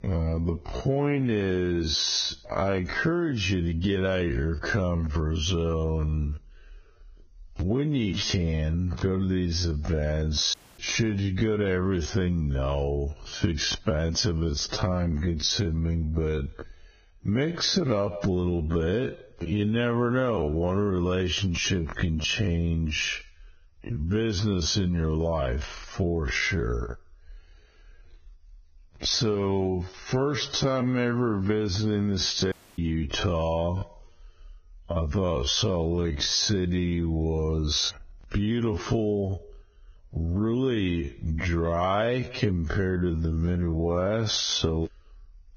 uh, the point is, I encourage you to get out of your comfort zone when you can, go to these events. Should you go to everything? No, it's expensive, it's time consuming, but. Mix it up a little bit. You never know. One relationship can change your business in your life for sure. So, first time ever visiting the state of Utah, I thought Salt Lake City was beautiful. Really dry compared to the Midwest. So,